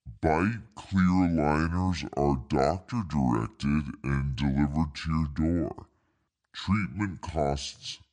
Bite clear liners are doctor directed and delivered to your door. Treatment costs